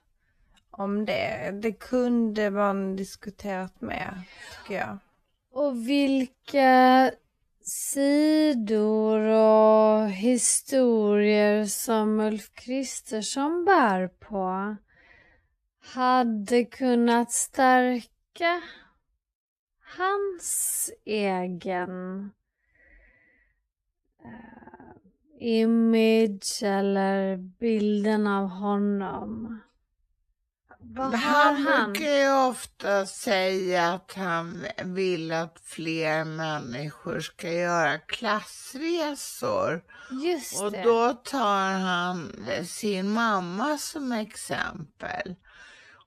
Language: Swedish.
om det. Det kunde man diskutera diskuterat mer, tycker jag. Och vilka sidor och historier som Ulf Kristersson bär på hade kunnat stärka hans egen eh, image eller bilden av honom? Han brukar ju ofta säga att han vill att fler människor ska göra klassresor, och då tar han sin mamma som exempel.